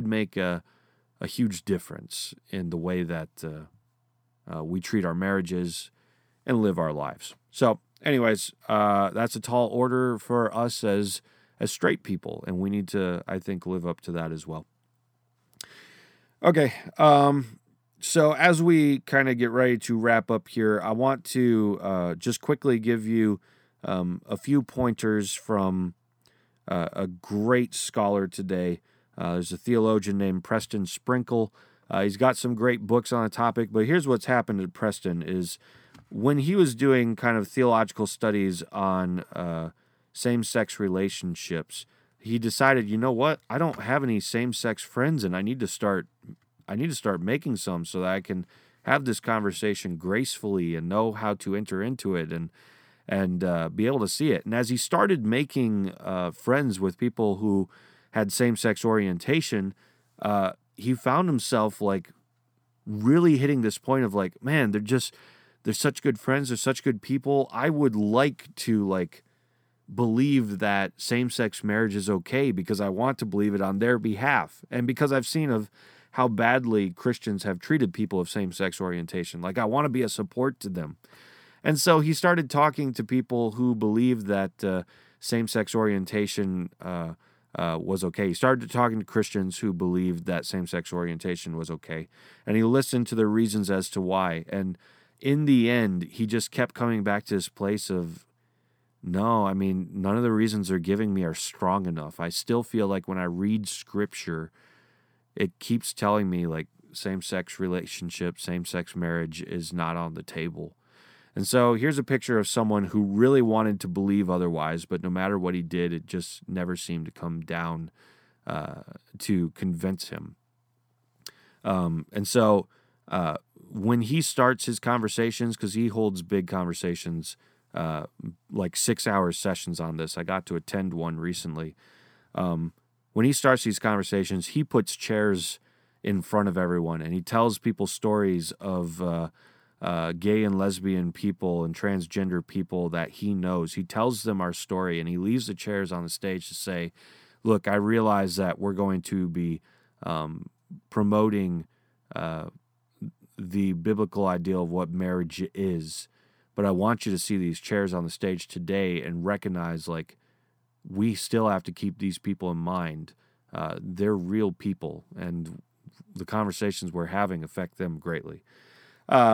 make a a huge difference in the way that uh, uh, we treat our marriages and live our lives. So, anyways, uh, that's a tall order for us as as straight people, and we need to, I think, live up to that as well. Okay, um, so as we kind of get ready to wrap up here, I want to uh, just quickly give you um, a few pointers from uh, a great scholar today. Uh, there's a theologian named Preston Sprinkle. Uh, he's got some great books on the topic, but here's what's happened to Preston: is when he was doing kind of theological studies on uh, same-sex relationships he decided you know what i don't have any same-sex friends and i need to start i need to start making some so that i can have this conversation gracefully and know how to enter into it and and uh, be able to see it and as he started making uh, friends with people who had same-sex orientation uh, he found himself like really hitting this point of like man they're just they're such good friends they're such good people i would like to like believe that same-sex marriage is okay because I want to believe it on their behalf, and because I've seen of how badly Christians have treated people of same-sex orientation. Like, I want to be a support to them. And so he started talking to people who believed that uh, same-sex orientation uh, uh, was okay. He started talking to Christians who believed that same-sex orientation was okay, and he listened to their reasons as to why. And in the end, he just kept coming back to his place of no i mean none of the reasons they're giving me are strong enough i still feel like when i read scripture it keeps telling me like same-sex relationship same-sex marriage is not on the table and so here's a picture of someone who really wanted to believe otherwise but no matter what he did it just never seemed to come down uh, to convince him um, and so uh, when he starts his conversations because he holds big conversations uh, like six hour sessions on this. I got to attend one recently. Um, when he starts these conversations, he puts chairs in front of everyone, and he tells people stories of uh, uh, gay and lesbian people and transgender people that he knows. He tells them our story, and he leaves the chairs on the stage to say, "Look, I realize that we're going to be um, promoting uh, the biblical ideal of what marriage is." But I want you to see these chairs on the stage today and recognize, like, we still have to keep these people in mind. Uh, they're real people, and the conversations we're having affect them greatly. Uh,